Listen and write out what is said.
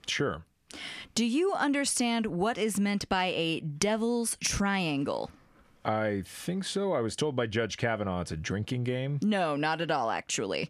Sure. Do you understand what is meant by a devil's triangle? I think so. I was told by Judge Kavanaugh it's a drinking game. No, not at all, actually.